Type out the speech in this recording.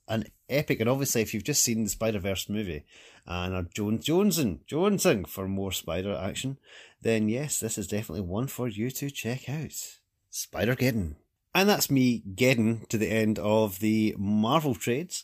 an epic. And obviously, if you've just seen the Spider Verse movie and are Jones-ing, Jonesing for more Spider action, then yes, this is definitely one for you to check out. Spider Geddon. And that's me getting to the end of the Marvel trades.